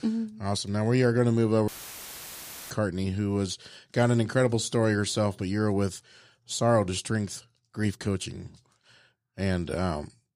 Awesome. Now, we are going to move over McCartney, who has got an incredible story herself, but you're with Sorrow to Strength Grief Coaching. And, um,